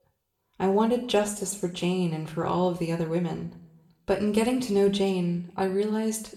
I wanted justice for Jane and for all of the other women. But in getting to know Jane, I realized